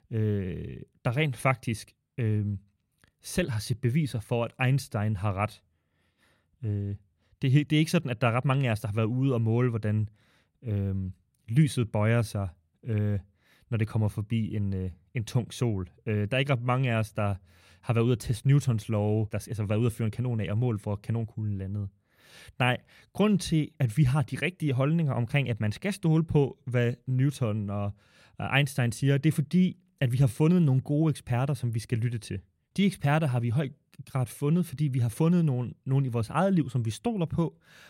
øh, der rent faktisk øh, selv har set beviser for, at Einstein har ret. Øh, det, er, det er ikke sådan, at der er ret mange af os, der har været ude og måle, hvordan øh, lyset bøjer sig, øh, når det kommer forbi en, øh, en tung sol. Øh, der er ikke ret mange af os, der har været ude og teste Newtons lov, altså har været ude og føre en kanon af og måle for, at kanonkuglen landede. Nej, grunden til, at vi har de rigtige holdninger omkring, at man skal stole på, hvad Newton og Einstein siger, det er fordi, at vi har fundet nogle gode eksperter, som vi skal lytte til. De eksperter har vi i høj grad fundet, fordi vi har fundet nogle, nogle i vores eget liv, som vi stoler på,